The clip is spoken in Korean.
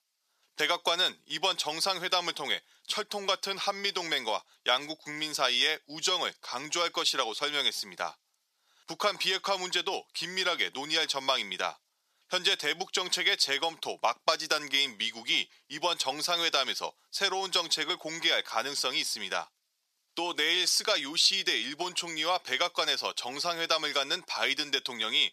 백악관은 이번 정상회담을 통해 철통 같은 한미동맹과 양국 국민 사이의 우정을 강조할 것이라고 설명했습니다. 북한 비핵화 문제도 긴밀하게 논의할 전망입니다. 현재 대북 정책의 재검토 막바지 단계인 미국이 이번 정상회담에서 새로운 정책을 공개할 가능성이 있습니다. 또 내일 스가 요시히데 일본 총리와 백악관에서 정상회담을 갖는 바이든 대통령이